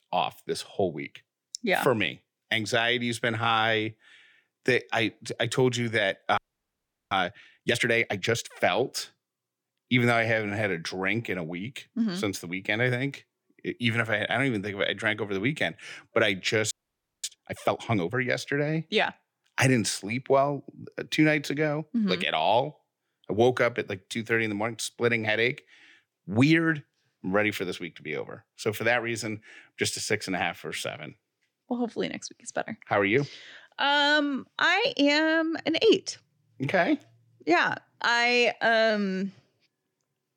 off this whole week. Yeah. For me, anxiety has been high. That I, I told you that uh, yesterday. I just felt. Even though I haven't had a drink in a week mm-hmm. since the weekend, I think it, even if I—I I don't even think of it, I drank over the weekend. But I just—I felt hungover yesterday. Yeah, I didn't sleep well two nights ago, mm-hmm. like at all. I woke up at like two thirty in the morning, splitting headache. Weird. I'm ready for this week to be over. So for that reason, just a six and a half or seven. Well, hopefully next week is better. How are you? Um, I am an eight. Okay. Yeah, I um.